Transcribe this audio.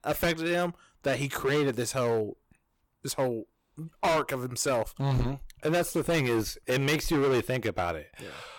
affected him that he created this whole this whole arc of himself mm-hmm. and that's the thing is it makes you really think about it